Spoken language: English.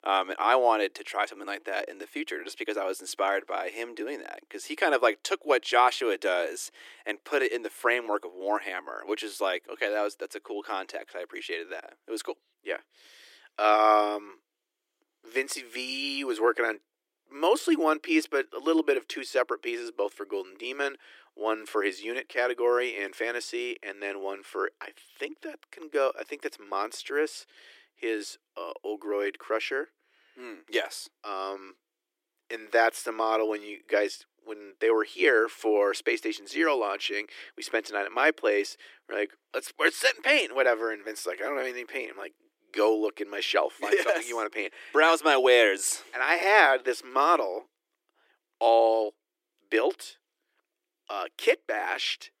Um, and I wanted to try something like that in the future, just because I was inspired by him doing that. Because he kind of like took what Joshua does and put it in the framework of Warhammer, which is like, okay, that was that's a cool context. I appreciated that. It was cool. Yeah. Um, Vince V was working on. Mostly one piece, but a little bit of two separate pieces, both for Golden Demon, one for his unit category and fantasy, and then one for I think that can go I think that's Monstrous, his uh Ogroid Crusher. Mm. Yes. Um and that's the model when you guys when they were here for space station zero launching we spent tonight night at my place we're like let's, let's sit and paint whatever and vince's like i don't have anything to paint i'm like go look in my shelf find like, yes. something you want to paint browse my wares and i had this model all built uh, kit bashed